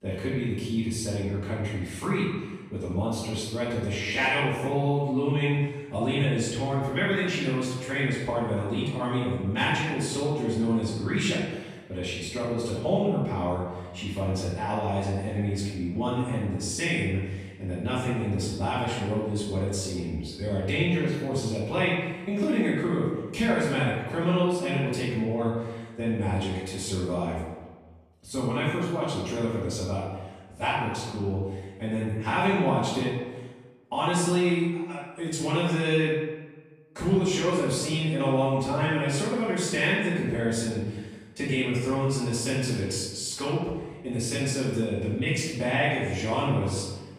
could be the key to setting her country free. With a monstrous threat of the Shadow Fold looming, Alina is torn from everything she knows to train as part of an elite army of magical soldiers known as Grisha. But as she struggles to hone her power, she finds that allies and enemies can be one and the same, and that nothing in this lavish world is what it seems. There are dangerous forces at play, including a crew of charismatic criminals. And and it will take more than magic to survive. So, when I first watched the trailer for this, I thought that looks cool. And then, having watched it, honestly, it's one of the coolest shows I've seen in a long time. And I sort of understand the comparison to Game of Thrones in the sense of its scope, in the sense of the, the mixed bag of genres.